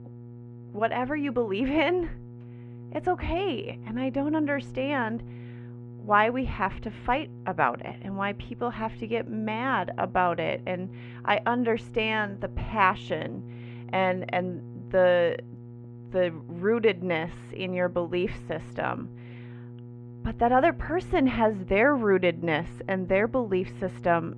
whatever you believe in it's okay and i don't understand why we have to fight about it, and why people have to get mad about it, and I understand the passion, and and the the rootedness in your belief system, but that other person has their rootedness and their belief system